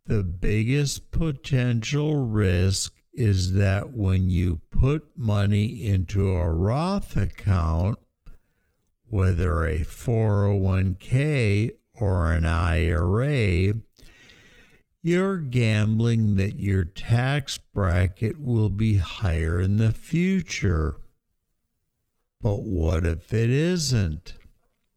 the biggest potential risk is that when you put money into a Roth account, whether a 401k or an IRA, you're gambling that your tax bracket will be higher in the future. But what if it isn't?